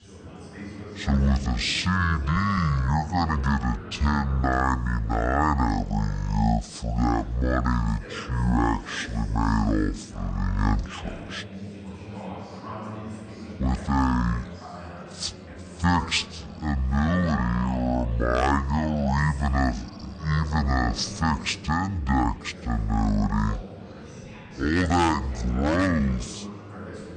So with a CD, you're going to get a ten ninety nine every year for that money that you actually made off of the interest. With a f- fixed annuity or a MIGA or even a even a fixed indexed annuity, all that growth